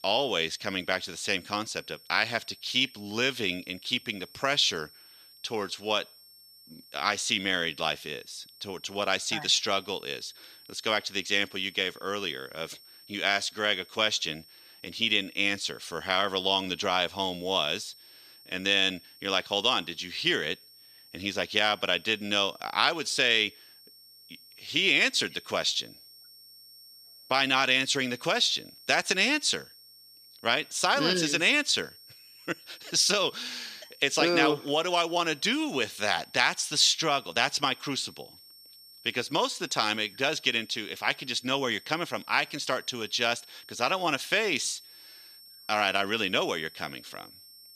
always coming back to the same concept of i have to keep living and keeping the pressure towards what i see married life is towards what i see right. the struggle is let's go back to the example you gave earlier of you asked greg a question and he didn't answer for however long the drive home was and then you're like hold on did you hear it and he's like yeah but i didn't know i would say he answered the question by not answering the question. That's an answer. Right? Silence mm. is an answer. so it's like Ooh. now what do I want to do with that? That's the struggle. That's my crucible. Because most of the time it does get into if I could just know where you're coming from, I can start to adjust. Because I don't want to face, all right, I really know where you're coming from.